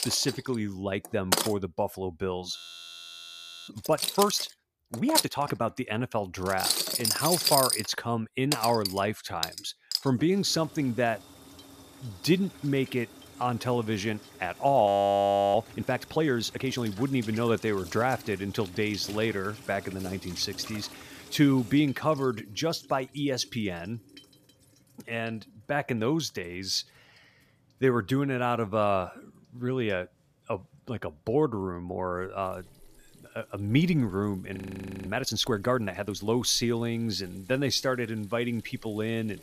like them for the Buffalo Bills. But first, we have to talk about the NFL draft and how far it's come in our lifetimes from being something that didn't make it. On television at all. In fact, players occasionally wouldn't even know that they were drafted until days later. Back in the nineteen sixties, to being covered just by ESPN, and back in those days, they were doing it out of a really a, a like a boardroom or a, a meeting room in Madison Square Garden that had those low ceilings. And then they started inviting people in,